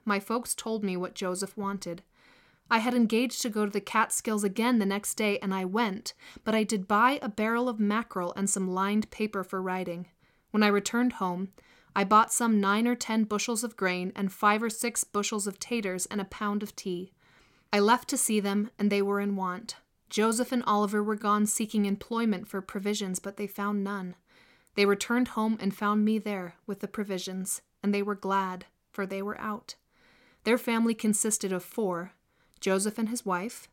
my folks told me what Joseph wanted. I had engaged to go to the Catskills again the next day, and I went, but I did buy a barrel of mackerel and some lined paper for writing. When I returned home, I bought some nine or ten bushels of grain, and five or six bushels of taters, and a pound of tea. I left to see them, and they were in want. Joseph and Oliver were gone seeking employment for provisions, but they found none. They returned home and found me there, with the provisions, and they were glad, for they were out. Their family consisted of four. Joseph and his wife,